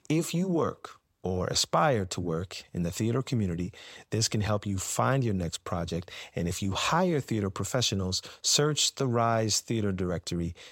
If you work or aspire to work in the theater community, this can help you find your next project. And if you hire theater professionals, search the Rise Theater directory